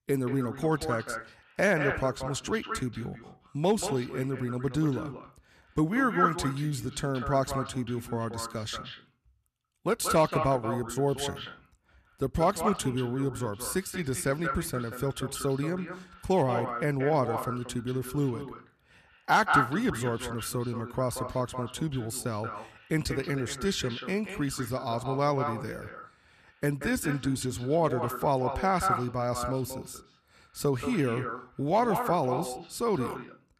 in the renal cortex and the proximal straight tubule, mostly in the renal medulla. But we are going to use the term proximal tubule for our discussion. Let's talk about reabsorption. The proximal tubule reabsorbs 60 to 70 percent of filtered sodium, chloride, and water from the tubular fluid. Active reabsorption of sodium across the proximal tubule cell into the interstitium increases the osmolality there, and this induces water to follow passively by osmosis. So, here, water follows sodium.